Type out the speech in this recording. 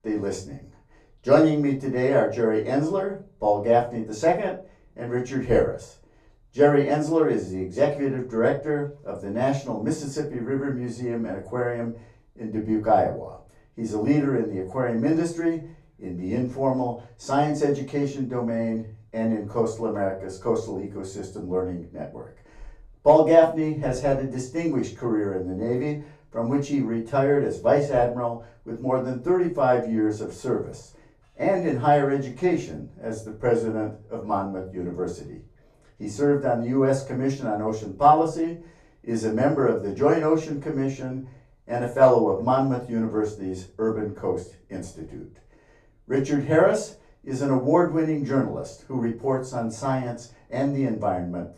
they listening? Joining me today are Jerry Ensler, Paul Gaffney II, and Richard Harris. Jerry Enzler is the Executive Director of the National Mississippi River Museum and Aquarium in Dubuque, Iowa. He's a leader in the aquarium industry, in the informal science education domain, and in Coastal America's Coastal Ecosystem Learning Network. Paul Gaffney has had a distinguished career in the Navy, from which he retired as Vice Admiral with more than 35 years of service and in higher education as the President of Monmouth University. He served on the U.S. Commission on Ocean Policy, is a member of the Joint Ocean Commission, and a fellow of Monmouth University's Urban Coast Institute. Richard Harris is an award winning journalist who reports on science and the environment